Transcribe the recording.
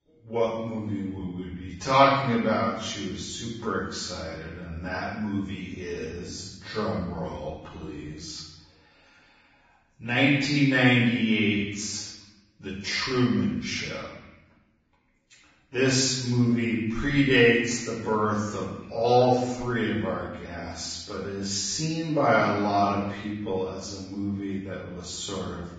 what movie would we would be talking about, she was super excited and that movie is, drumroll please, 1998's The Truman Show. This movie predates the birth of all three of our guests, but is seen by a lot of people as a movie that was sort of